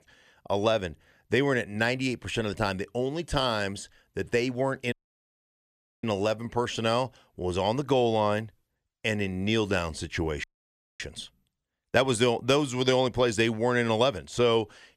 11 they weren't at 98% of the time the only times that they weren't in 11 personnel was on the goal line and in kneel down situations, that was the those were the only plays they weren't in eleven. So